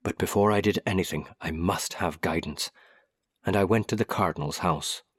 But before I did anything, I must have guidance, and I went to the Cardinal's house